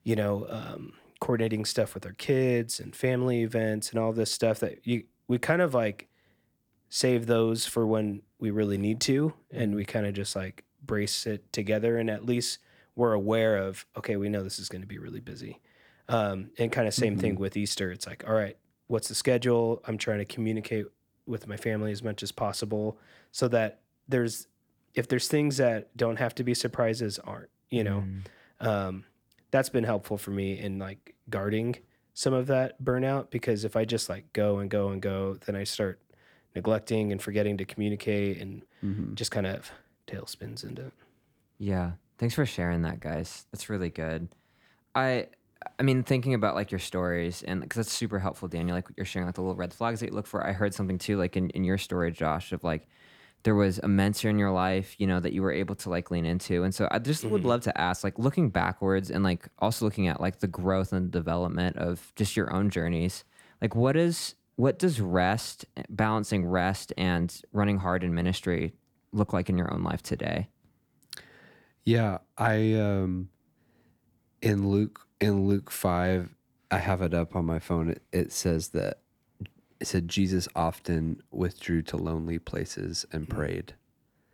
you know, um, coordinating stuff with our kids and family events and all this stuff that you, we kind of like save those for when we really need to. And we kind of just like brace it together. And at least we're aware of, okay, we know this is going to be really busy um, and kind of same mm-hmm. thing with Easter. It's like, all right, What's the schedule? I'm trying to communicate with my family as much as possible so that there's, if there's things that don't have to be surprises, aren't, you mm. know? Um, that's been helpful for me in like guarding some of that burnout because if I just like go and go and go, then I start neglecting and forgetting to communicate and mm-hmm. just kind of tail spins into it. Yeah. Thanks for sharing that, guys. That's really good. I, i mean thinking about like your stories and because that's super helpful daniel like you're sharing like the little red flags that you look for i heard something too like in, in your story josh of like there was a mentor in your life you know that you were able to like lean into and so i just mm-hmm. would love to ask like looking backwards and like also looking at like the growth and development of just your own journeys like what is what does rest balancing rest and running hard in ministry look like in your own life today yeah i um in luke in Luke 5 I have it up on my phone it, it says that it said Jesus often withdrew to lonely places and hmm. prayed